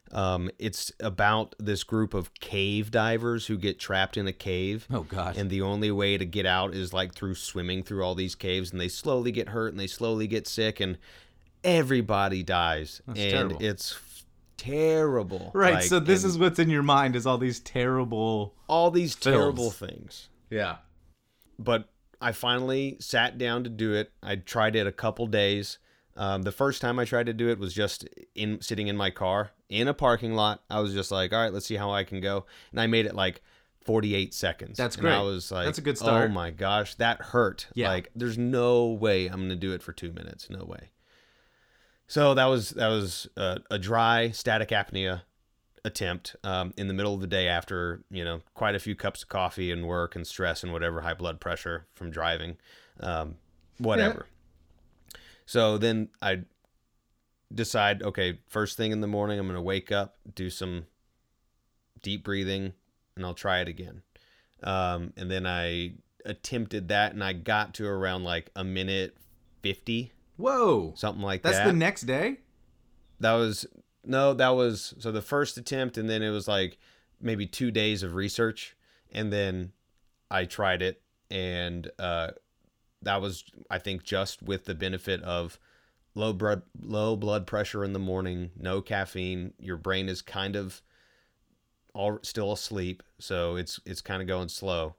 um it's about this group of cave divers who get trapped in a cave. Oh gosh. And the only way to get out is like through swimming through all these caves and they slowly get hurt and they slowly get sick and everybody dies That's and terrible. it's f- terrible. Right, like, so this and, is what's in your mind is all these terrible all these films. terrible things. Yeah. But I finally sat down to do it. I tried it a couple days um, The first time I tried to do it was just in sitting in my car in a parking lot. I was just like, "All right, let's see how I can go." And I made it like forty-eight seconds. That's and great. I was like, That's a good start. Oh my gosh, that hurt! Yeah. Like, there's no way I'm gonna do it for two minutes. No way. So that was that was a, a dry static apnea attempt um, in the middle of the day after you know quite a few cups of coffee and work and stress and whatever high blood pressure from driving, um, whatever. Yeah. So then I decide, okay, first thing in the morning, I'm going to wake up, do some deep breathing, and I'll try it again. Um, and then I attempted that and I got to around like a minute 50. Whoa. Something like that's that. That's the next day? That was, no, that was, so the first attempt, and then it was like maybe two days of research. And then I tried it and, uh, that was, I think just with the benefit of low blood pressure in the morning, no caffeine. Your brain is kind of still asleep, so it's it's kind of going slow.